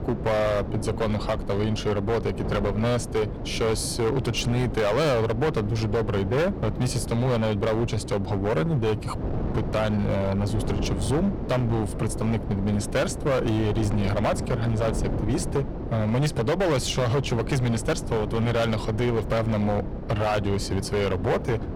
Купа підзаконних актів іншої роботи, які треба внести, щось уточнити, але робота дуже добре йде. От місяць тому я навіть брав участь у обговоренні деяких питань на зустрічі в Zoom. Там був представник від міністерства і різні громадські організації. Активісти. Мені сподобалось, що чуваки з міністерства от вони реально ходили в певному радіусі від своєї роботи